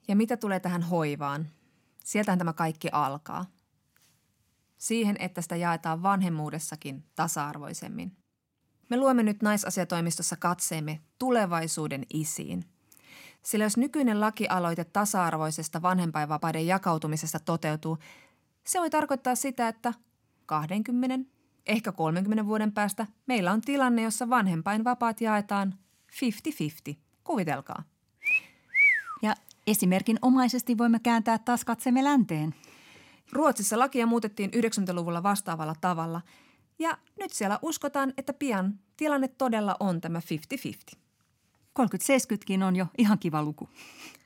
Ja mitä tulee tähän hoivaan? Sieltähän tämä kaikki alkaa. Siihen, että sitä jaetaan vanhemmuudessakin tasa-arvoisemmin. Me luomme nyt naisasiatoimistossa katseemme tulevaisuuden isiin. Sillä jos nykyinen lakialoite tasa-arvoisesta vanhempainvapaiden jakautumisesta toteutuu, se voi tarkoittaa sitä, että 20, ehkä 30 vuoden päästä meillä on tilanne, jossa vanhempainvapaat jaetaan 50-50. Kuvitelkaa. Ja omaisesti voimme kääntää taas katsemme länteen. Ruotsissa lakia muutettiin 90-luvulla vastaavalla tavalla. Ja nyt siellä uskotaan, että pian tilanne todella on tämä 50-50. 30-70kin on jo ihan kiva luku.